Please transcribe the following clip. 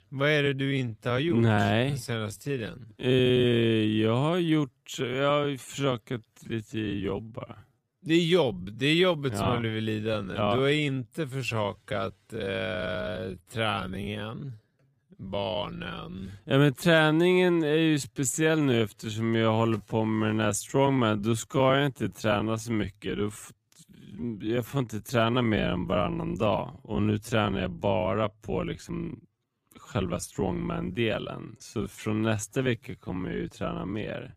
Vad är det du inte har gjort Nej. den senaste tiden? Jag har gjort, jag har försökt lite jobb bara. Det är jobbet som har ja, blivit lidande. Ja. Du har inte försakat eh, träningen, barnen... Ja, men träningen är ju speciell nu eftersom jag håller på med den här strongman. Då ska jag inte träna så mycket. F- jag får inte träna mer än varannan dag. Och nu tränar jag bara på liksom, själva Strongman-delen. Så från nästa vecka kommer jag ju träna mer.